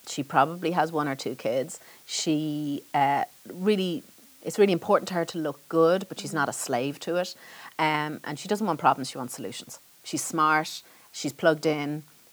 she probably has one or two kids. She uh, really It's really important to her to look good, but she's not a slave to it. Um, and she doesn't want problems, she wants solutions. She's smart, she's plugged in,